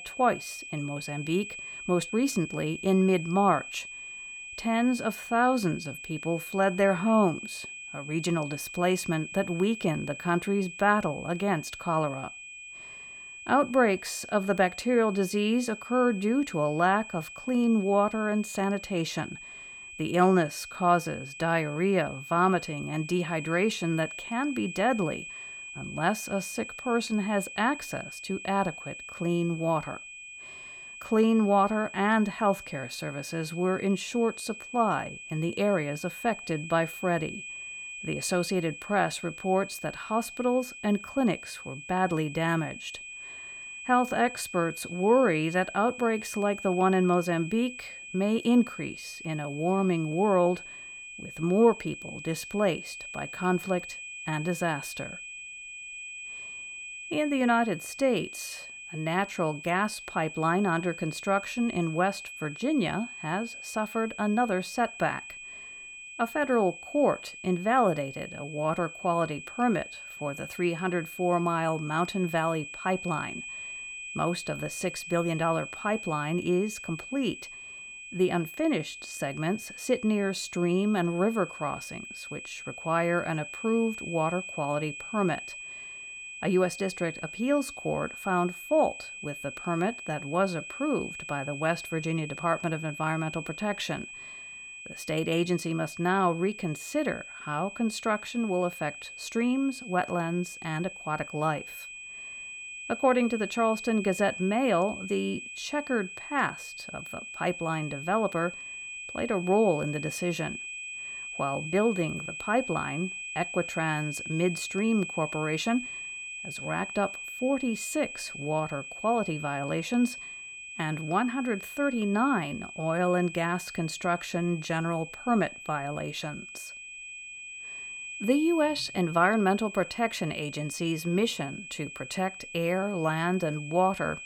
twice in mozambique most recently in mid march tens of thousands of people fled their homes a regional displacement that weakened the country's battle against cholera outbreaks of the bacterial disease occur due to a lack of clean water and sanitation. the illness causes diarrhea, vomiting, and dehydration that can be deadly unless a sick person has access to adequate, clean water. clean water and health care services were in short supply in the areas affected by freddy. the associated press reports that hospitals and clinics were badly damaged. Health experts worry that outbreaks like the one in Mozambique may increase in a warming world with more people displaced by conflict and disaster. In the United States, a natural gas pipeline under construction in West Virginia has suffered another setback. A federal court invalidated a water quality permit for the 304 mile Mountain Valley pipeline. Most of the $6 billion pipeline is complete. The unfinished segments sit near stream and river crossings, which require an approved water quality permit. A U.S. District Appeals Court found fault with the permit that was approved by the West Virginia Department of Environmental Protection. The state agency must now reconsider how construction will affect streams, wetlands, and aquatic life. According to the Charleston Gazette Mail, the checkered past of the pipeline developer played a role in the decision. While building the pipeline, Equitrans Midstream Corporation has racked up 46 water quality violations and 139 oil and gas construction general permit violations. The U.S. Environmental Protection Agency's mission to protect air, land, and water